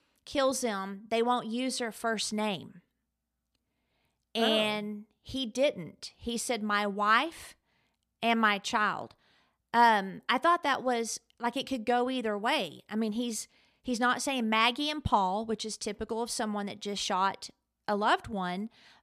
kills them they won't use their first name Oh. and he didn't he said my wife and my child um i thought that was like it could go either way i mean he's he's not saying maggie and paul which is typical of someone that just shot a loved one